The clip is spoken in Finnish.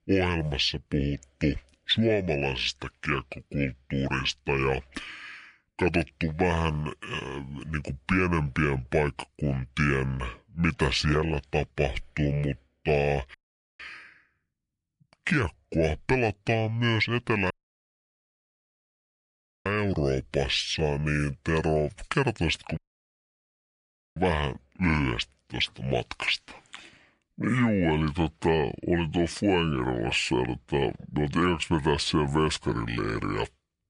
ohjelmassa puhuttu suomalaisesta kiekkokulttuurista ja katsottu vähän niin kuin pienempien paikkakuntien, mitä siellä tapahtuu, mutta kiekkoa pelataan myös Etelä-Euroopassa, niin Tero, kertoisitko vähän lyhyesti tuosta matkasta? No niin juu, eli tota, oli tuo Fuengirolassa, että me oltiin vetää siellä veskarileiriä